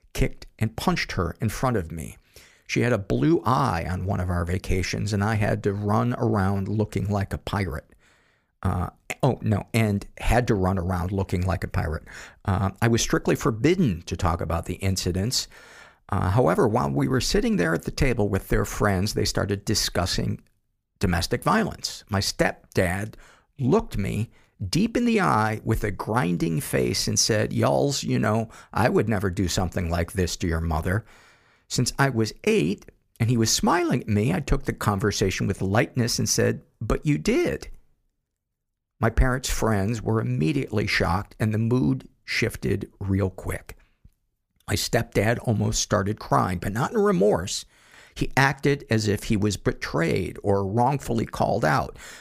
kicked, and punched her in front of me. She had a blue eye on one of our vacations, and I had to run around looking like a pirate. Uh, oh, no, and had to run around looking like a pirate. Uh, I was strictly forbidden to talk about the incidents. Uh, however, while we were sitting there at the table with their friends, they started discussing domestic violence. My stepdad looked me deep in the eye with a grinding face and said, Y'alls, you know, I would never do something like this to your mother. Since I was eight and he was smiling at me, I took the conversation with lightness and said, But you did. My parents' friends were immediately shocked, and the mood shifted real quick. My stepdad almost started crying, but not in remorse. He acted as if he was betrayed or wrongfully called out.